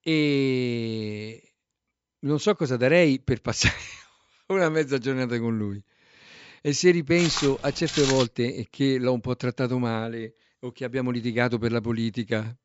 E non so cosa darei per passare una mezza giornata con lui. E se ripenso a certe volte che l'ho un po' trattato male o che abbiamo litigato per la politica